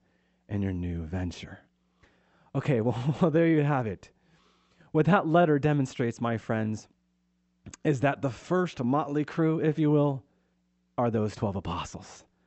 in your new venture Okay, well, well, there you have it. What that letter demonstrates, my friends, is that the first motley crew, if you will, are those 12 apostles.